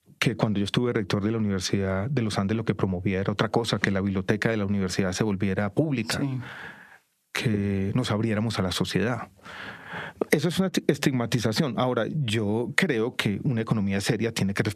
Que cuando yo estuve rector de la Universidad de los Andes, lo que promovía era otra cosa: que la biblioteca de la universidad se volviera pública, sí. que nos abriéramos a la sociedad. Eso es una estigmatización. Ahora, yo creo que una economía seria tiene que